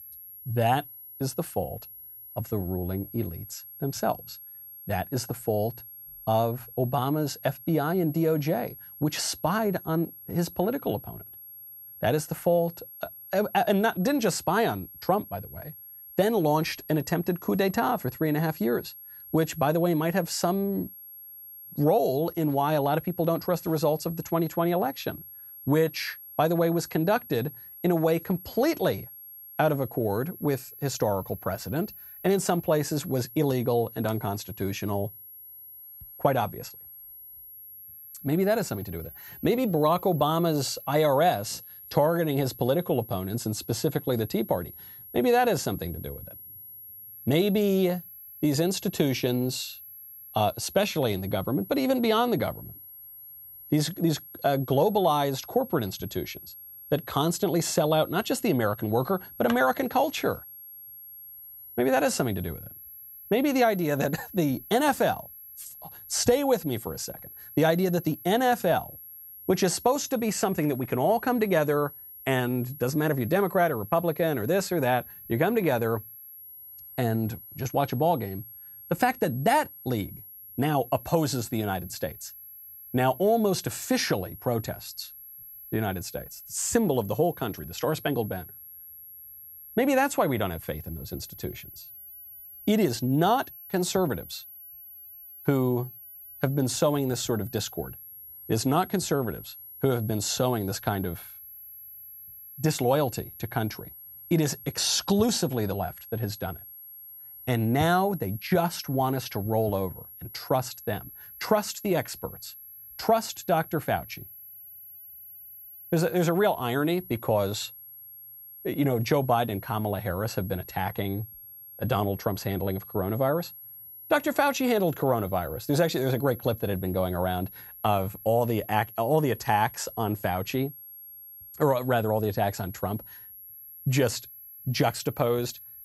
That is the fault of the ruling elites themselves. That is the fault of Obama's FBI and DOJ, which spied on his political opponent. That is the fault, uh, and not, didn't just spy on Trump, by the way. Then launched an attempted coup d'etat for three and a half years, which, by the way, might have some role in why a lot of people don't trust the results of the 2020 election, which, by the way, was conducted in a way completely out of accord with historical precedent and in some places was illegal and unconstitutional, quite obviously. Maybe that has something to do with it. Maybe Barack Obama's IRS. Targeting his political opponents and specifically the Tea Party, maybe that is something to do with it. Maybe these institutions, uh, especially in the government, but even beyond the government, these these uh, globalized corporate institutions that constantly sell out—not just the American worker, but American culture. Maybe that has something to do with it. Maybe the idea that the NFL. F- stay with me for a second. The idea that the NFL. Which is supposed to be something that we can all come together and doesn't matter if you're Democrat or Republican or this or that, you come together and just watch a ball game. The fact that that league now opposes the United States, now almost officially protests the United States, the symbol of the whole country, the Star Spangled Banner, maybe that's why we don't have faith in those institutions. It is not conservatives who have been sowing this sort of discord. It is not conservatives who have been sowing this kind of disloyalty to country it is exclusively the left that has done it and now they just want us to roll over and trust them trust the experts trust dr fauci there's a, there's a real irony because you know joe biden and kamala harris have been attacking donald trump's handling of coronavirus Dr Fauci handled coronavirus. There's actually there's a great clip that had been going around of all the act, all the attacks on Fauci or rather all the attacks on Trump just juxtaposed